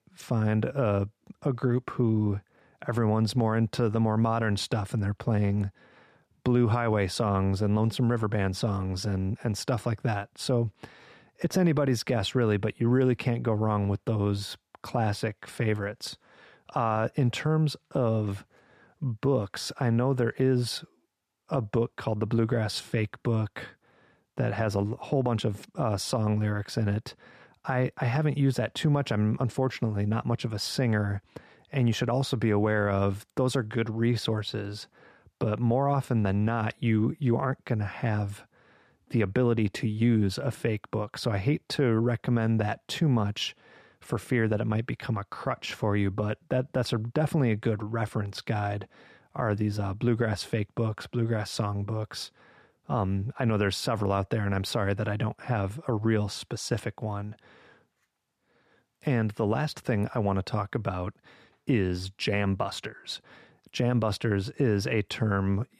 find a, a group who everyone's more into the more modern stuff, and they're playing blue highway songs and lonesome river band songs and and stuff like that. So it's anybody's guess, really. But you really can't go wrong with those classic favorites. Uh, in terms of books, I know there is a book called The Bluegrass Fake Book. That has a whole bunch of uh, song lyrics in it. I, I haven't used that too much. I'm unfortunately not much of a singer, and you should also be aware of those are good resources. But more often than not, you you aren't going to have the ability to use a fake book. So I hate to recommend that too much for fear that it might become a crutch for you. But that that's a definitely a good reference guide. Are these uh, bluegrass fake books, bluegrass song books? Um, i know there's several out there and i'm sorry that i don't have a real specific one and the last thing i want to talk about is jam busters jam busters is a term